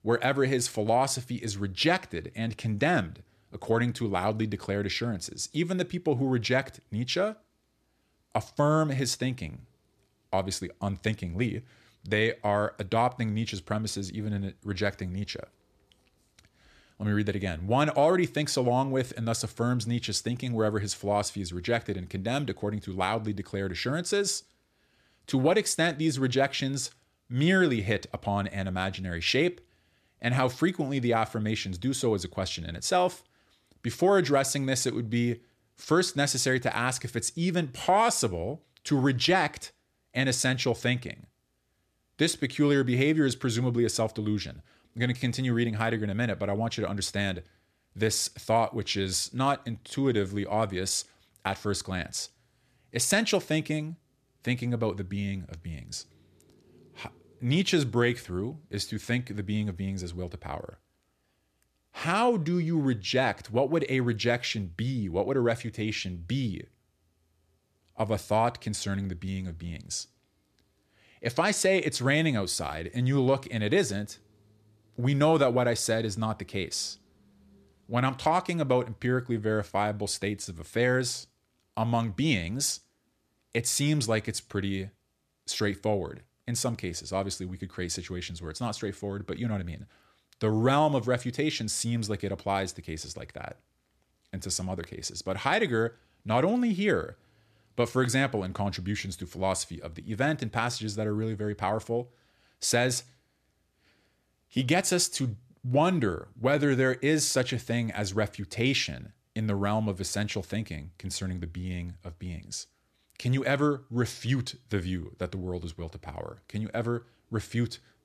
Wherever his philosophy is rejected and condemned, according to loudly declared assurances. Even the people who reject Nietzsche affirm his thinking, obviously unthinkingly. They are adopting Nietzsche's premises, even in rejecting Nietzsche. Let me read that again. One already thinks along with and thus affirms Nietzsche's thinking wherever his philosophy is rejected and condemned, according to loudly declared assurances. To what extent these rejections merely hit upon an imaginary shape? And how frequently the affirmations do so is a question in itself. Before addressing this, it would be first necessary to ask if it's even possible to reject an essential thinking. This peculiar behavior is presumably a self delusion. I'm gonna continue reading Heidegger in a minute, but I want you to understand this thought, which is not intuitively obvious at first glance. Essential thinking, thinking about the being of beings. Nietzsche's breakthrough is to think of the being of beings as will to power. How do you reject? What would a rejection be? What would a refutation be of a thought concerning the being of beings? If I say it's raining outside and you look and it isn't, we know that what I said is not the case. When I'm talking about empirically verifiable states of affairs among beings, it seems like it's pretty straightforward. In some cases, obviously, we could create situations where it's not straightforward, but you know what I mean. The realm of refutation seems like it applies to cases like that and to some other cases. But Heidegger, not only here, but for example, in contributions to philosophy of the event and passages that are really very powerful, says he gets us to wonder whether there is such a thing as refutation in the realm of essential thinking concerning the being of beings. Can you ever refute the view that the world is will to power? Can you ever refute